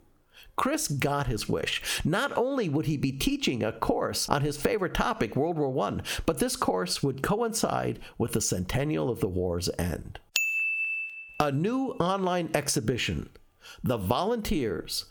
Chris got his wish. Not only would he be teaching a course on his favorite topic, World War I, but this course would coincide with the centennial of the war's end. A new online exhibition. The Volunteers